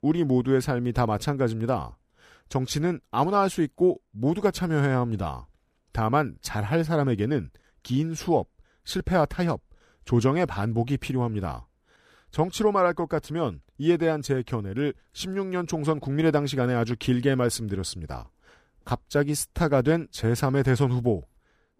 우리 모두의 삶이 다 마찬가지입니다. 정치는 아무나 할수 있고 모두가 참여해야 합니다. 다만 잘할 사람에게는 긴 수업, 실패와 타협, 조정의 반복이 필요합니다. 정치로 말할 것 같으면 이에 대한 제 견해를 16년 총선 국민의 당시간에 아주 길게 말씀드렸습니다. 갑자기 스타가 된 제3의 대선후보,